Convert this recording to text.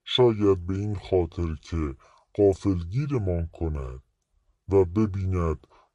شاید به این خاطر که قافلگیرمان کند و ببیند